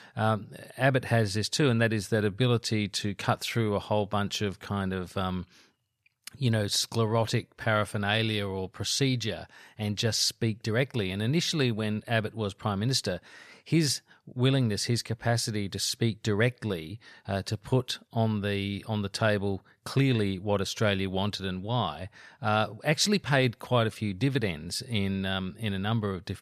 Abbott has this too, and that is that ability to cut through a whole bunch of kind of um, you know, sclerotic paraphernalia or procedure and just speak directly. And initially when Abbott was prime minister, his Willingness, his capacity to speak directly, uh, to put on the on the table clearly what Australia wanted and why, uh, actually paid quite a few dividends in um, in a number of dif-